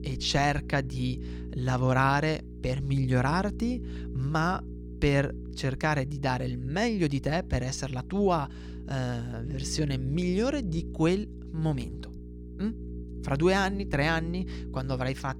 e cerca di lavorare per migliorarti, ma per cercare di dare il meglio di te per essere la tua eh, versione migliore di quel momento. Fra due anni, tre anni, quando avrai